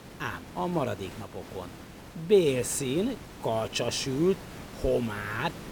Ám a maradék napokon bélszín, kacsasült, homár,